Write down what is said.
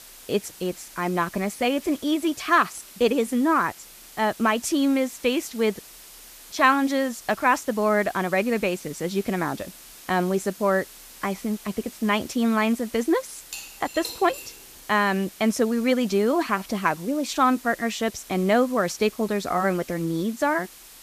it's it's I'm not gonna say it's an easy task. It is not. Uh, my team is faced with challenges across the board on a regular basis, as you can imagine. Um, we support, I think I think it's 19 lines of business at this point. Um, and so we really do have to have really strong partnerships and know who our stakeholders are and what their needs are